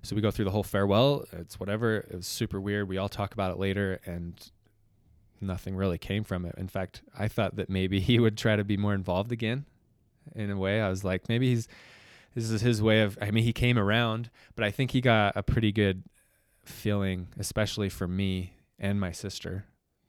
so we go through the whole farewell. It's whatever. It was super weird. We all talk about it later and nothing really came from it. In fact, I thought that maybe he would try to be more involved again in a way. I was like, maybe he's, this is his way of, I mean, he came around, but I think he got a pretty good feeling, especially for me and my sister.